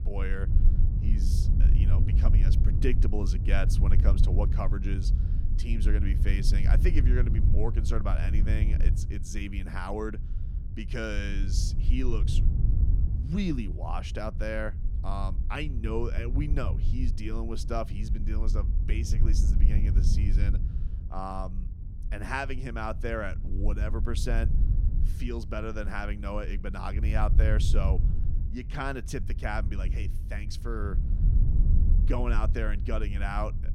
boyer he's you know becoming as predictable as it gets when it comes to what coverages Teams are going to be facing. I think if you're going to be more concerned about anything, it's it's Xavier Howard because he looks really washed out there. Um, I know and we know he's dealing with stuff. He's been dealing with stuff basically since the beginning of the season. Um, and having him out there at whatever percent feels better than having Noah Igbenogany out there. So you kind of tip the cap and be like, hey, thanks for going out there and gutting it out